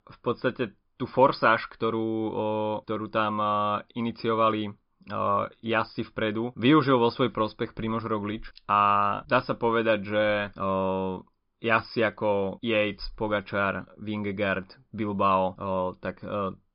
v podstate tú Forsage, ktorú, ktorú tam iniciovali, Uh, ja si vpredu, využil vo svoj prospech Primož Roglič a dá sa povedať, že uh, jasi ako Jejc, Pogačar, Vingegaard, Bilbao uh, tak uh,